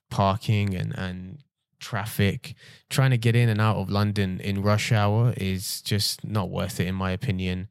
parking and, and traffic. Trying to get in and out of London in rush hour is just not worth it in my opinion.